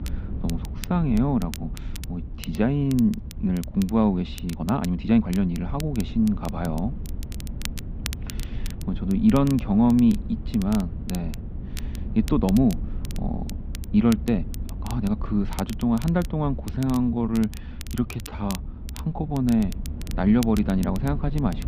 너무 속상해요라고 뭐 디자인을 공부하고 계시거나 아니면 디자인 관련 일을 하고 계신가 봐요. 뭐 저도 이런 경험이 있지만, 네. 이게 또 너무 어 이럴 때아 내가 그4주 동안 한달 동안 고생한 거를 이렇게 다 한꺼번에 날려버리다니라고 생각하지